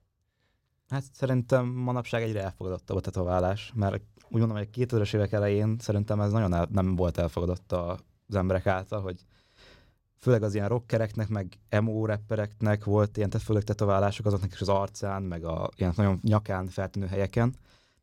Hát szerintem manapság egyre elfogadottabb a tetoválás. mert úgy mondom, hogy a 2000-es évek elején szerintem ez nagyon nem volt elfogadott az emberek által, hogy főleg az ilyen rockereknek, meg emo reppereknek volt ilyen tehát tetoválások, azoknak is az arcán, meg a ilyen nagyon nyakán feltűnő helyeken.